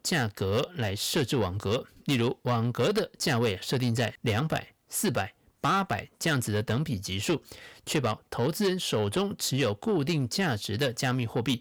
价格来设置网格。例如，网格的价位设定在两百、四百、八百这样子的等比级数，确保投资人手中持有固定价值的加密货币